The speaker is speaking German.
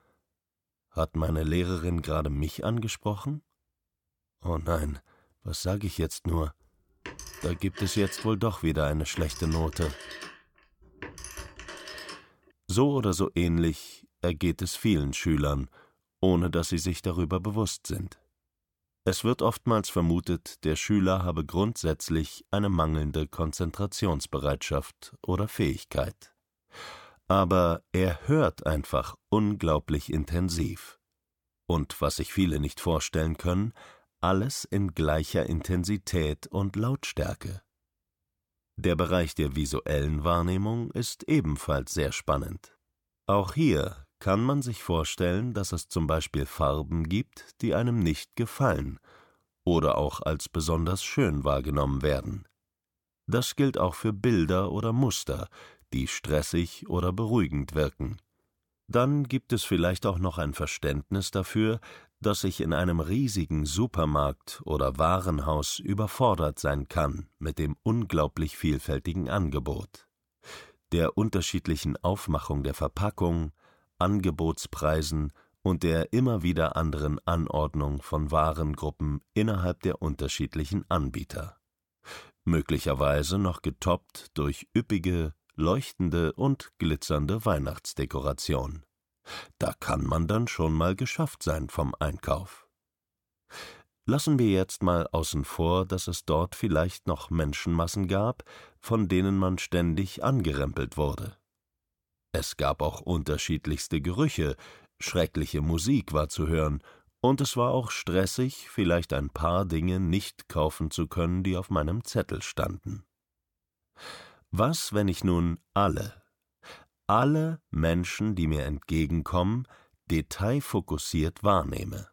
Hat meine Lehrerin gerade mich angesprochen? Oh nein, was sage ich jetzt nur? Da gibt es jetzt wohl doch wieder eine schlechte Note. So oder so ähnlich ergeht es vielen Schülern, ohne dass sie sich darüber bewusst sind. Es wird oftmals vermutet, der Schüler habe grundsätzlich eine mangelnde Konzentrationsbereitschaft oder Fähigkeit. Aber er hört einfach unglaublich intensiv, und was sich viele nicht vorstellen können, alles in gleicher Intensität und Lautstärke. Der Bereich der visuellen Wahrnehmung ist ebenfalls sehr spannend. Auch hier kann man sich vorstellen, dass es zum Beispiel Farben gibt, die einem nicht gefallen oder auch als besonders schön wahrgenommen werden. Das gilt auch für Bilder oder Muster, die stressig oder beruhigend wirken. Dann gibt es vielleicht auch noch ein Verständnis dafür, dass ich in einem riesigen Supermarkt oder Warenhaus überfordert sein kann mit dem unglaublich vielfältigen Angebot. Der unterschiedlichen Aufmachung der Verpackung, Angebotspreisen und der immer wieder anderen Anordnung von Warengruppen innerhalb der unterschiedlichen Anbieter. Möglicherweise noch getoppt durch üppige, leuchtende und glitzernde Weihnachtsdekoration. Da kann man dann schon mal geschafft sein vom Einkauf. Lassen wir jetzt mal außen vor, dass es dort vielleicht noch Menschenmassen gab, von denen man ständig angerempelt wurde. Es gab auch unterschiedlichste Gerüche, schreckliche Musik war zu hören, und es war auch stressig, vielleicht ein paar Dinge nicht kaufen zu können, die auf meinem Zettel standen. Was, wenn ich nun alle, alle Menschen, die mir entgegenkommen, detailfokussiert wahrnehme?